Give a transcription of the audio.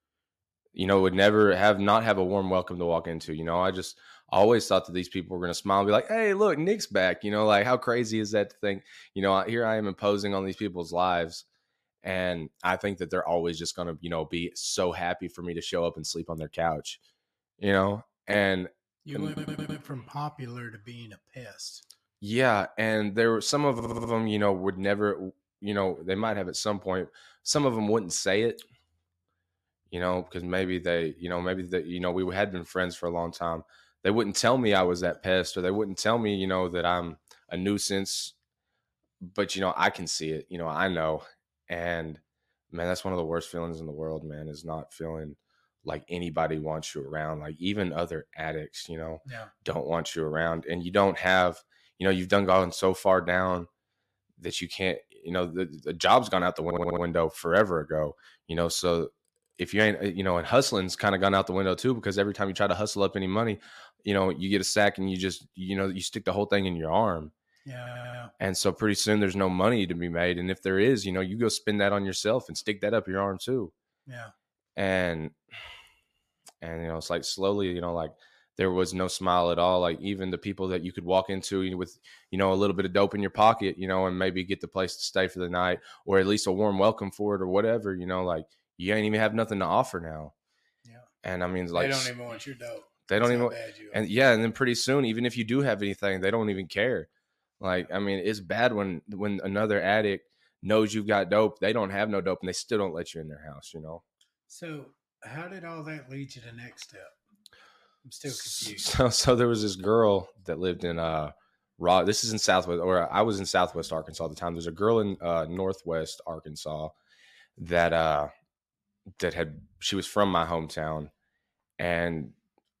you know, would never have not have a warm welcome to walk into. You know, I just always thought that these people were going to smile and be like, hey, look, Nick's back. You know, like, how crazy is that to think? You know, here I am imposing on these people's lives. And I think that they're always just going to, you know, be so happy for me to show up and sleep on their couch, you know? And you went from popular to being a pest. Yeah. And there were some of them, you know, would never. You know, they might have at some point, some of them wouldn't say it, you know, because maybe they, you know, maybe that, you know, we had been friends for a long time. They wouldn't tell me I was that pest or they wouldn't tell me, you know, that I'm a nuisance. But, you know, I can see it, you know, I know. And man, that's one of the worst feelings in the world, man, is not feeling like anybody wants you around. Like even other addicts, you know, yeah. don't want you around. And you don't have, you know, you've done gone so far down that you can't, you know, the, the job's gone out the window forever ago, you know. So if you ain't, you know, and hustling's kind of gone out the window too, because every time you try to hustle up any money, you know, you get a sack and you just, you know, you stick the whole thing in your arm. Yeah. And so pretty soon there's no money to be made. And if there is, you know, you go spend that on yourself and stick that up your arm too. Yeah. And, and, you know, it's like slowly, you know, like, there was no smile at all like even the people that you could walk into with you know a little bit of dope in your pocket you know and maybe get the place to stay for the night or at least a warm welcome for it or whatever you know like you ain't even have nothing to offer now yeah and i mean they like they don't even want your dope they don't That's even bad you want. and yeah and then pretty soon even if you do have anything they don't even care like i mean it's bad when when another addict knows you've got dope they don't have no dope and they still don't let you in their house you know so how did all that lead you to the next step I'm still confused. So, so there was this girl that lived in uh, raw. This is in Southwest, or I was in Southwest Arkansas at the time. There's a girl in uh Northwest Arkansas that uh, that had she was from my hometown, and